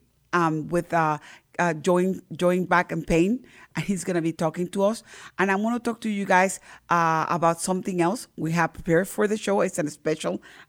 um, with uh, uh, Join Back and Pain. and He's going to be talking to us. And I want to talk to you guys uh, about something else we have prepared for the show. It's a special